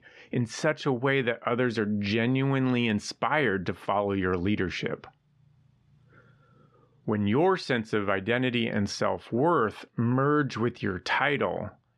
in such a way that others are genuinely inspired to follow your leadership. When your sense of identity and self worth merge with your title,